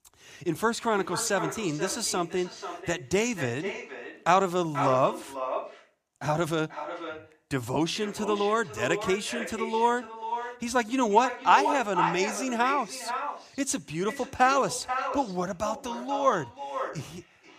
In 1 Chronicles 17, this is something that David, out of a love, out of a devotion to the Lord, dedication to the Lord, he's like, you know what? I have an amazing house. It's a beautiful palace. But what about the Lord? He,